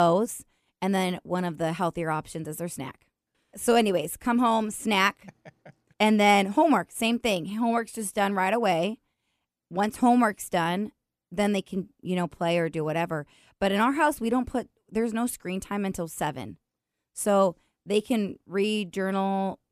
and then one of the healthier options is their snack. So, anyways, come home, snack. And then homework, same thing. Homework's just done right away. Once homework's done, then they can, you know, play or do whatever. But in our house, we don't put there's no screen time until seven. So they can read, journal,